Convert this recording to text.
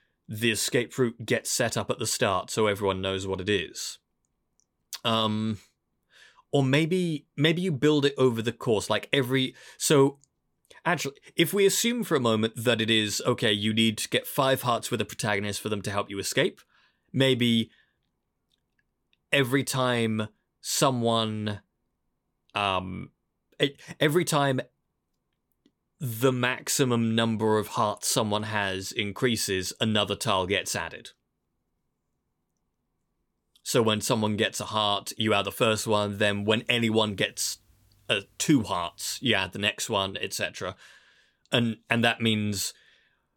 the escape route gets set up at the start so everyone knows what it is um or maybe maybe you build it over the course like every so actually if we assume for a moment that it is okay you need to get five hearts with a protagonist for them to help you escape maybe every time someone um every time the maximum number of hearts someone has increases another tile gets added so when someone gets a heart, you add the first one. Then when anyone gets uh, two hearts, you add the next one, etc. And and that means